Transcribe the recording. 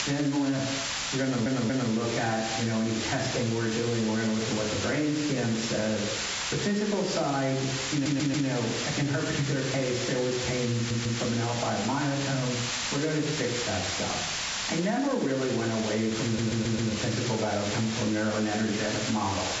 in with. We're going to look at you know any testing we're doing. We're going to look at what the brain scan says. The physical side, you know, like in her particular case, there was pain from an L5 myotome. We're going to fix that stuff. I never really went away from the physical, biochemical, neuro, and energetic model.